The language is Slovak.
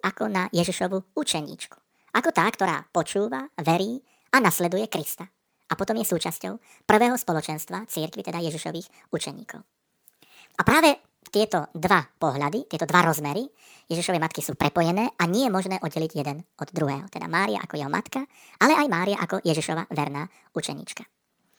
ako na Ježišovu učeníčku. Ako tá, ktorá počúva, verí a nasleduje Krista. A potom je súčasťou prvého spoločenstva církvy, teda Ježišových učeníkov. A práve tieto dva pohľady, tieto dva rozmery Ježišovej matky sú prepojené a nie je možné oddeliť jeden od druhého. Teda Mária ako jeho matka, ale aj Mária ako Ježišova verná učeníčka.